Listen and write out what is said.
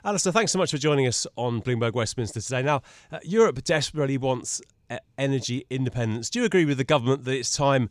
Alistair, thanks so much for joining us on Bloomberg Westminster today. Now, uh, Europe desperately wants uh, energy independence. Do you agree with the government that it's time